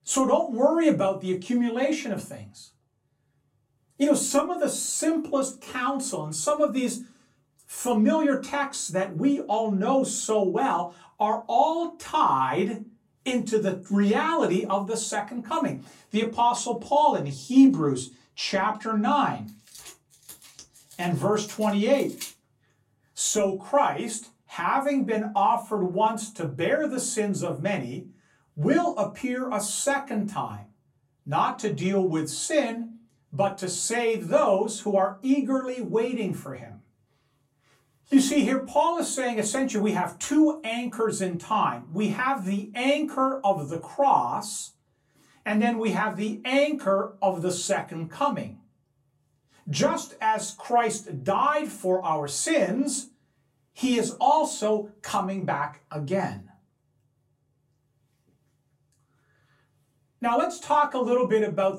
So don't worry about the accumulation of things. You know, some of the simplest counsel and some of these familiar texts that we all know so well are all tied into the reality of the second coming. The Apostle Paul in Hebrews chapter 9. And verse 28. So Christ, having been offered once to bear the sins of many, will appear a second time, not to deal with sin, but to save those who are eagerly waiting for him. You see, here Paul is saying essentially we have two anchors in time. We have the anchor of the cross, and then we have the anchor of the second coming. Just as Christ died for our sins, he is also coming back again. Now, let's talk a little bit about